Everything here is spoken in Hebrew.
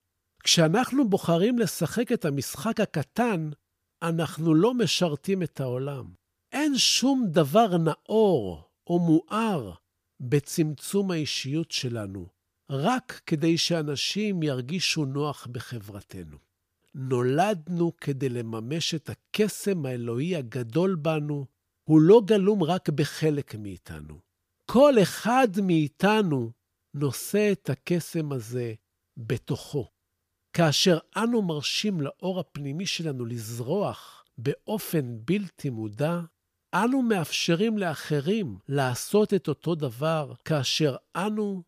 כשאנחנו בוחרים לשחק את המשחק הקטן, אנחנו לא משרתים את העולם. אין שום דבר נאור או מואר בצמצום האישיות שלנו, רק כדי שאנשים ירגישו נוח בחברתנו. נולדנו כדי לממש את הקסם האלוהי הגדול בנו, הוא לא גלום רק בחלק מאיתנו. כל אחד מאיתנו נושא את הקסם הזה בתוכו. כאשר אנו מרשים לאור הפנימי שלנו לזרוח באופן בלתי מודע, אנו מאפשרים לאחרים לעשות את אותו דבר כאשר אנו